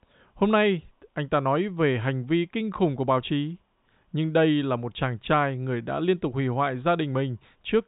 Hôm nay, anh ta nói về hành vi kinh khủng của báo chí nhưng đây là một chàng trai người đã liên tục hủy hoại gia đình mình trước